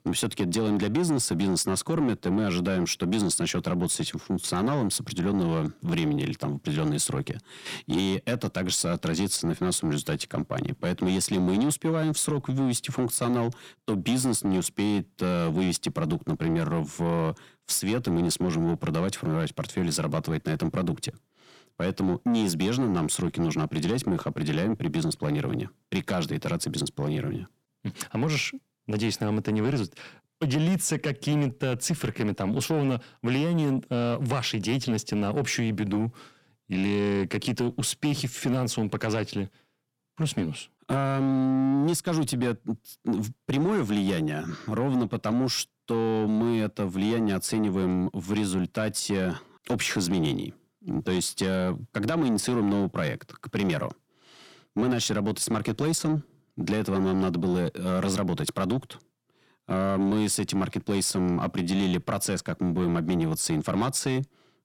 Мы все-таки это делаем для бизнеса, бизнес нас кормит, и мы ожидаем, что бизнес начнет работать с этим функционалом с определенного времени или там, в определенные сроки. И это также отразится на финансовом результате компании. Поэтому если мы не успеваем в срок вывести функционал, то бизнес не успеет э, вывести продукт, например, в, в свет, и мы не сможем его продавать, формировать портфель и зарабатывать на этом продукте поэтому неизбежно нам сроки нужно определять мы их определяем при бизнес планировании при каждой итерации бизнес-планирования а можешь надеюсь нам это не вырезать поделиться какими-то цифрками там условно влияние э, вашей деятельности на общую беду или какие-то успехи в финансовом показателе? плюс- минус а, не скажу тебе прямое влияние ровно потому что мы это влияние оцениваем в результате общих изменений. То есть, когда мы инициируем новый проект, к примеру, мы начали работать с маркетплейсом, для этого нам надо было разработать продукт, мы с этим маркетплейсом определили процесс, как мы будем обмениваться информацией,